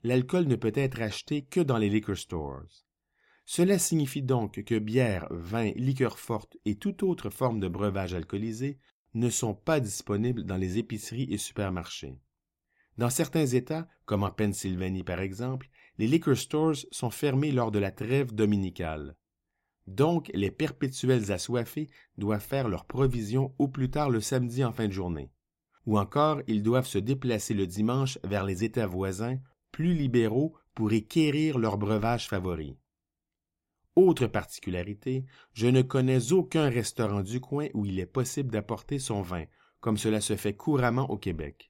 l'alcool ne peut être acheté que dans les liquor stores. Cela signifie donc que bière, vin, liqueurs fortes et toute autre forme de breuvage alcoolisé ne sont pas disponibles dans les épiceries et supermarchés. Dans certains états, comme en Pennsylvanie par exemple, les liquor stores sont fermés lors de la trêve dominicale. Donc les perpétuels assoiffés doivent faire leurs provisions au plus tard le samedi en fin de journée, ou encore ils doivent se déplacer le dimanche vers les états voisins plus libéraux pour y quérir leur breuvage favori. Autre particularité, je ne connais aucun restaurant du coin où il est possible d'apporter son vin, comme cela se fait couramment au Québec.